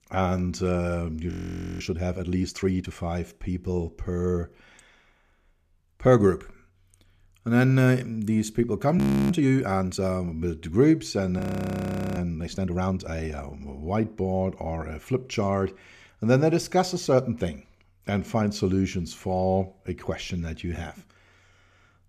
and uh, you should have at least three to five people per per group. And then uh, these people come to you and build um, groups, and then they stand around a, a whiteboard or a flip chart, and then they discuss a certain thing and find solutions for a question that you have.